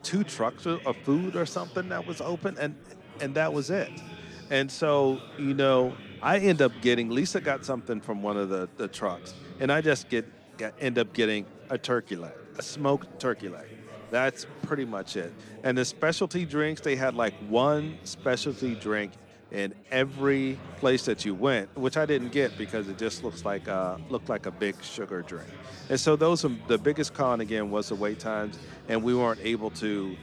two trucks of food or something that was open and and that was it and so you know i end up getting lisa got something from one of the, the trucks and i just get, get end up getting a turkey leg a smoked turkey leg that's pretty much it and the specialty drinks they had like one specialty drink in every place that you went which i didn't get because it just looks like a looked like a big sugar drink and so those are the biggest con again was the wait times and we weren't able to